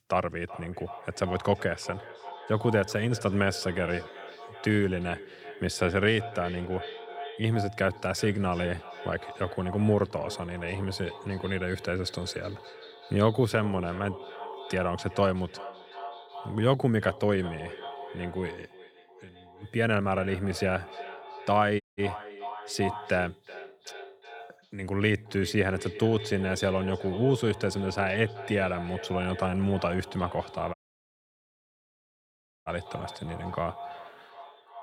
tarvit, niin kuin, että sä voit kokea sen. Joku te, se instant messageri tyylinen, missä se riittää, niin kuin, ihmiset käyttää signaalia, vaikka joku niin murto-osa niin niin niiden, yhteisöstä on siellä. joku semmoinen, mä en tiedä, onko se toi, mutta joku, mikä toimii niin kuin, pienellä määrällä ihmisiä, tai sitten niin kuin liittyy siihen, että sä tuut sinne ja siellä on joku uusi yhteisö, mitä sä et tiedä, mutta sulla on jotain muuta yhtymäkohtaa välittömästi niiden